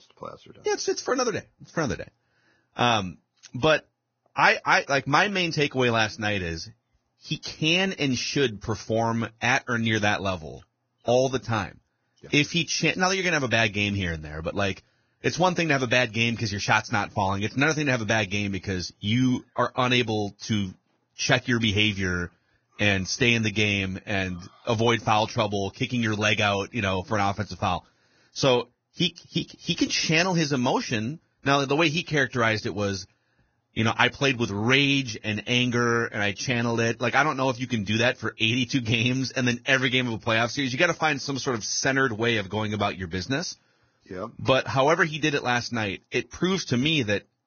the playoffs are done. Yeah, it's, it's for another day. It's for another day. Um, but I I like my main takeaway last night is he can and should perform at or near that level all the time. Yeah. If he chan- now that you're gonna have a bad game here and there, but like it's one thing to have a bad game because your shots not falling. It's another thing to have a bad game because you are unable to check your behavior and stay in the game and avoid foul trouble kicking your leg out you know for an offensive foul so he he he can channel his emotion now the way he characterized it was you know I played with rage and anger and I channeled it like I don't know if you can do that for 82 games and then every game of a playoff series you got to find some sort of centered way of going about your business yeah but however he did it last night it proves to me that